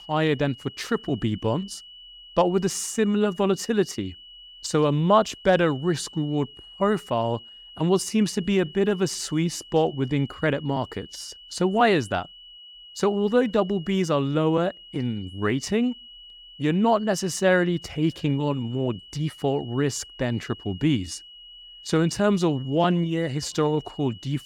higher than for triple B bonds, but with a similar volatility. So, a much better risk reward profile and what seems to be a bit of a sweet spot within credit markets. So, why is that? So, although double Bs are lower in rating, you're not necessarily taking on more default risk than triple Bs. So, in terms of one year historical